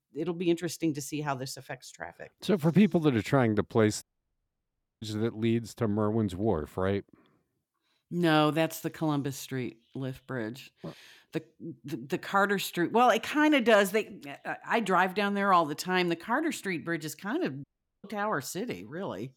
It'll be interesting to see how this affects traffic. So for people that are trying to place this, bridge that leads to Merwin's Wharf, right? No, that's the Columbus Street Lift Bridge. The, the the Carter Street Well, it kind of does. They I drive down there all the time. The Carter Street bridge is kind of Tower City, really.